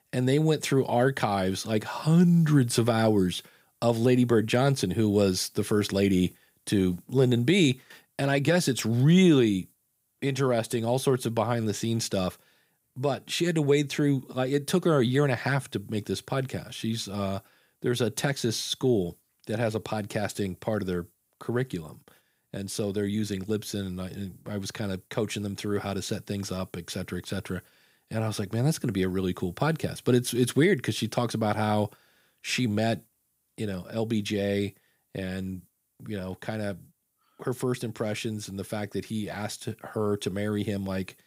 and they went through archives like hundreds of hours of Ladybird Johnson, who was the first lady. To Lyndon B, and I guess it's really interesting, all sorts of behind the scenes stuff. But she had to wade through; like it took her a year and a half to make this podcast. She's uh there's a Texas school that has a podcasting part of their curriculum, and so they're using Libsyn, and I, and I was kind of coaching them through how to set things up, et cetera, et cetera. And I was like, man, that's going to be a really cool podcast. But it's it's weird because she talks about how she met, you know, LBJ and you know kind of her first impressions and the fact that he asked her to marry him like